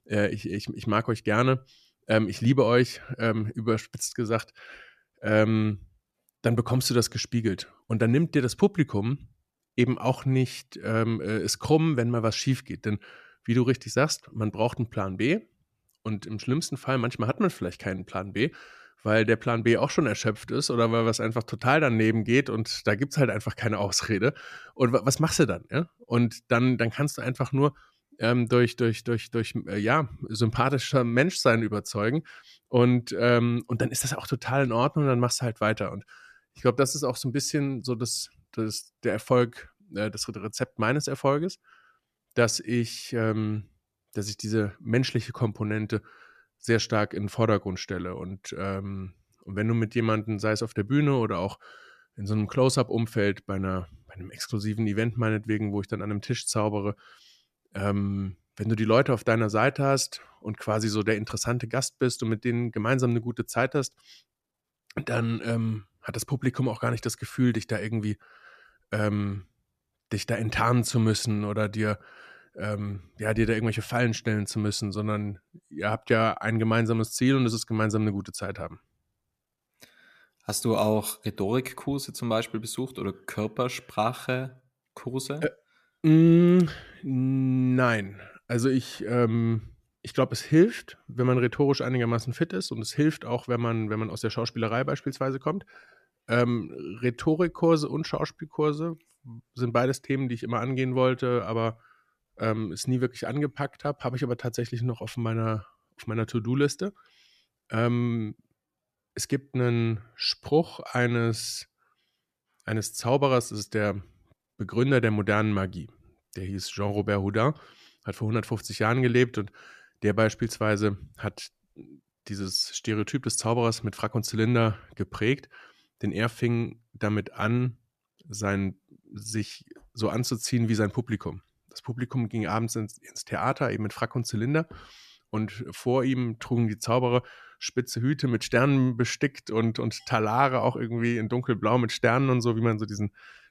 äh, ich, ich, ich mag euch gerne, ähm, ich liebe euch, ähm, überspitzt gesagt, ähm, dann bekommst du das gespiegelt. Und dann nimmt dir das Publikum eben auch nicht ähm ist krumm, wenn mal was schief geht, denn wie du richtig sagst, man braucht einen Plan B und im schlimmsten Fall manchmal hat man vielleicht keinen Plan B, weil der Plan B auch schon erschöpft ist oder weil was einfach total daneben geht und da gibt's halt einfach keine Ausrede und wa- was machst du dann, ja? Und dann dann kannst du einfach nur ähm, durch durch durch durch äh, ja, sympathischer Mensch sein überzeugen und ähm, und dann ist das auch total in Ordnung und dann machst du halt weiter und ich glaube, das ist auch so ein bisschen so das, das der Erfolg äh, das Rezept meines Erfolges, dass ich ähm, dass ich diese menschliche Komponente sehr stark in den Vordergrund stelle und, ähm, und wenn du mit jemandem, sei es auf der Bühne oder auch in so einem Close-up-Umfeld bei einer bei einem exklusiven Event meinetwegen, wo ich dann an einem Tisch zaubere, ähm, wenn du die Leute auf deiner Seite hast und quasi so der interessante Gast bist und mit denen gemeinsam eine gute Zeit hast, dann ähm, hat das Publikum auch gar nicht das Gefühl, dich da irgendwie ähm, dich da enttarnen zu müssen oder dir, ähm, ja, dir da irgendwelche Fallen stellen zu müssen, sondern ihr habt ja ein gemeinsames Ziel und es ist gemeinsam eine gute Zeit haben. Hast du auch Rhetorikkurse zum Beispiel besucht oder Körpersprachekurse? Äh, mh, nein. Also ich, ähm, ich glaube, es hilft, wenn man rhetorisch einigermaßen fit ist und es hilft auch, wenn man, wenn man aus der Schauspielerei beispielsweise kommt. Ähm, Rhetorikkurse und Schauspielkurse sind beides Themen, die ich immer angehen wollte, aber ähm, es nie wirklich angepackt habe, habe ich aber tatsächlich noch auf meiner, auf meiner To-Do-Liste. Ähm, es gibt einen Spruch eines, eines Zauberers, das ist der Begründer der modernen Magie, der hieß Jean-Robert Houdin, hat vor 150 Jahren gelebt und der beispielsweise hat dieses Stereotyp des Zauberers mit Frack und Zylinder geprägt, denn er fing damit an, sein, sich so anzuziehen wie sein Publikum. Das Publikum ging abends ins, ins Theater, eben mit Frack und Zylinder, und vor ihm trugen die Zauberer spitze Hüte mit Sternen bestickt und, und Talare auch irgendwie in dunkelblau mit Sternen und so, wie man so diesen,